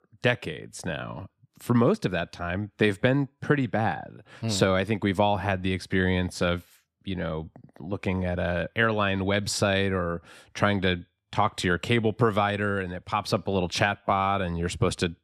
decades now. For most of that time, they've been pretty bad. Hmm. So I think we've all had the experience of you know looking at a airline website or trying to talk to your cable provider and it pops up a little chatbot and you're supposed to